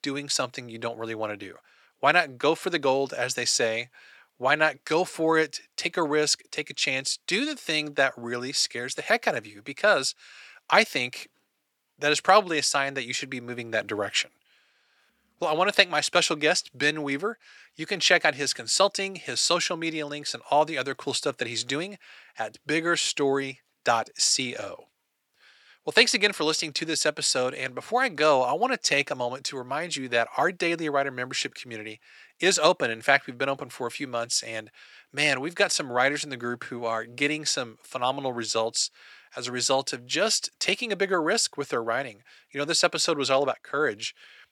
doing something you don't really want to do? Why not go for the gold, as they say? Why not go for it? Take a risk, take a chance, do the thing that really scares the heck out of you because I think that is probably a sign that you should be moving that direction. Well, I want to thank my special guest, Ben Weaver. You can check out his consulting, his social media links, and all the other cool stuff that he's doing at biggerstory.co. Well, thanks again for listening to this episode. And before I go, I want to take a moment to remind you that our daily writer membership community is open. In fact, we've been open for a few months. And man, we've got some writers in the group who are getting some phenomenal results as a result of just taking a bigger risk with their writing. You know, this episode was all about courage.